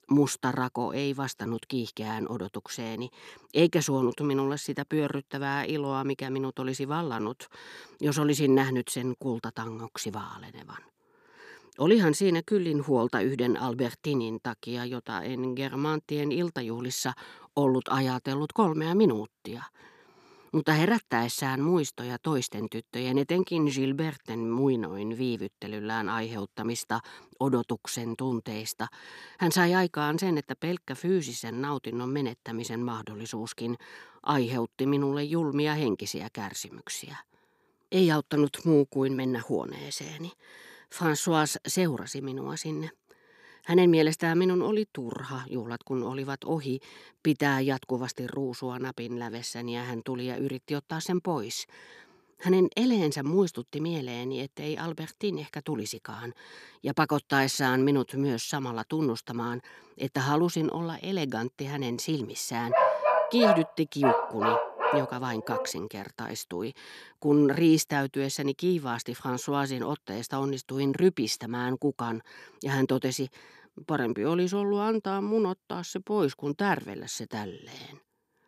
musta rako ei vastannut kiihkeään odotukseeni, eikä suonut minulle sitä pyörryttävää iloa, mikä minut olisi vallannut, jos olisin nähnyt sen kultatangoksi vaalenevan. Olihan siinä kyllin huolta yhden Albertinin takia, jota en Germantien iltajuhlissa ollut ajatellut kolmea minuuttia. Mutta herättäessään muistoja toisten tyttöjen, etenkin Gilberten muinoin viivyttelyllään aiheuttamista odotuksen tunteista, hän sai aikaan sen, että pelkkä fyysisen nautinnon menettämisen mahdollisuuskin aiheutti minulle julmia henkisiä kärsimyksiä. Ei auttanut muu kuin mennä huoneeseeni. François seurasi minua sinne. Hänen mielestään minun oli turha juhlat, kun olivat ohi, pitää jatkuvasti ruusua napin lävessäni ja hän tuli ja yritti ottaa sen pois. Hänen eleensä muistutti mieleeni, ettei Albertin ehkä tulisikaan. Ja pakottaessaan minut myös samalla tunnustamaan, että halusin olla elegantti hänen silmissään, kiihdytti kiukkuni joka vain kaksinkertaistui, kun riistäytyessäni kiivaasti Françoisin otteesta onnistuin rypistämään kukan. Ja hän totesi, parempi olisi ollut antaa mun ottaa se pois, kun tärvellä se tälleen.